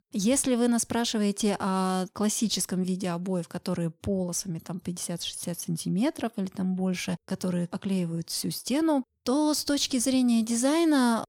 Если вы нас спрашиваете о классическом виде обоев, которые полосами там, 50-60 см или там больше, которые оклеивают всю стену, то с точки зрения дизайна